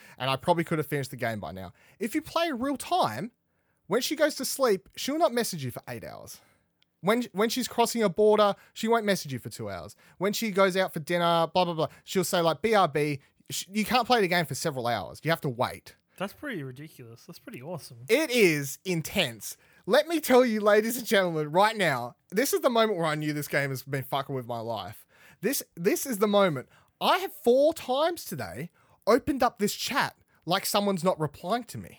and I probably could have finished the game by now. If you play real time, when she goes to sleep, she'll not message you for eight hours. When, when she's crossing a border, she won't message you for 2 hours. When she goes out for dinner, blah blah blah, she'll say like BRB. You can't play the game for several hours. You have to wait. That's pretty ridiculous. That's pretty awesome. It is intense. Let me tell you ladies and gentlemen, right now, this is the moment where I knew this game has been fucking with my life. This this is the moment. I have four times today opened up this chat like someone's not replying to me.